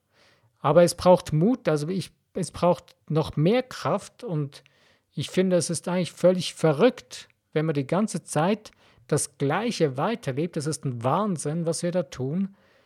Aber es braucht Mut, also ich, es braucht noch mehr Kraft. Und ich finde, es ist eigentlich völlig verrückt, wenn man die ganze Zeit das Gleiche weiterlebt. Es ist ein Wahnsinn, was wir da tun,